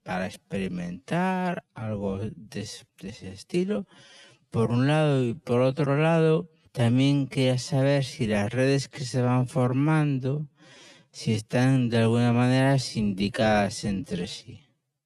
para experimentar, algo de ese, de ese estilo. Por un lado, y por otro lado, también quería saber si las redes que se van formando, si están de alguna manera sindicadas entre sí.